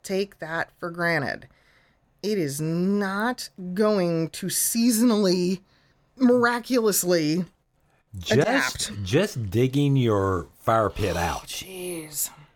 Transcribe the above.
take that for granted. It is not going to seasonally, miraculously just, adapt. Just digging your fire pit oh, out. Jeez.